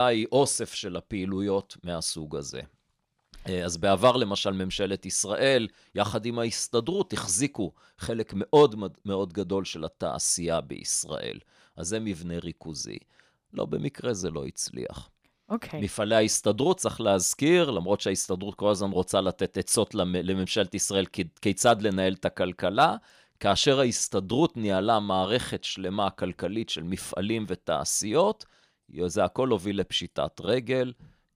היא אוסף של הפעילויות מהסוג הזה. אז בעבר, למשל, ממשלת ישראל, יחד עם ההסתדרות, החזיקו חלק מאוד מאוד גדול של התעשייה בישראל. אז זה מבנה ריכוזי. לא במקרה זה לא הצליח. אוקיי. Okay. מפעלי ההסתדרות, צריך להזכיר, למרות שההסתדרות כל הזמן רוצה לתת עצות לממשלת ישראל כיצד לנהל את הכלכלה, כאשר ההסתדרות ניהלה מערכת שלמה כלכלית של מפעלים ותעשיות, זה הכל הוביל לפשיטת רגל,